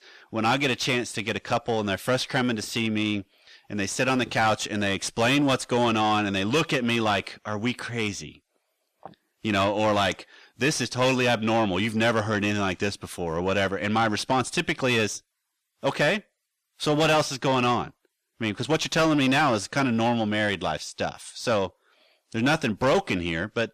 when I get a chance to get a couple and they're first coming to see me, and they sit on the couch and they explain what's going on, and they look at me like, "Are we crazy?" You know, or like, "This is totally abnormal. You've never heard anything like this before, or whatever." And my response typically is, "Okay, so what else is going on?" I mean, because what you're telling me now is kind of normal married life stuff, so. There's nothing broken here, but